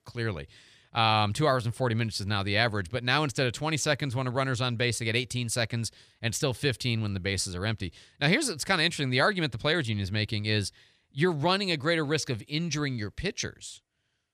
Clearly, um, two hours and 40 minutes is now the average. But now, instead of 20 seconds when a runner's on base, they get 18 seconds, and still 15 when the bases are empty. Now, here's what's kind of interesting. The argument the players' union is making is you're running a greater risk of injuring your pitchers